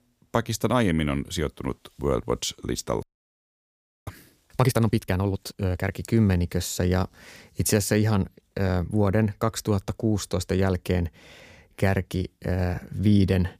Pakistan aiemmin on sijoittunut World Watch-listalla? Pakistan on pitkään ollut kärki kymmenikössä ja itse asiassa ihan vuoden 2016 jälkeen kärki viiden